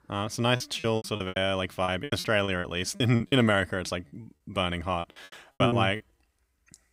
Uh, it's a nice chill sort of air, like vibe. In Australia at least. In in America it's like burning hot. But mm. like